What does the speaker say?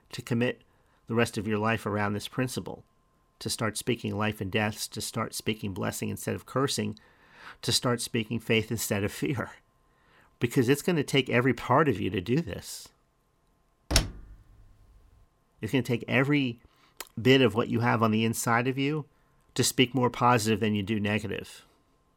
to commit... The rest of your life around this principle to start speaking life and deaths to start speaking blessing instead of cursing to start speaking faith instead of fear because it's going to take every part of you to do this it's going to take every bit of what you have on the inside of you to speak more positive than you do negative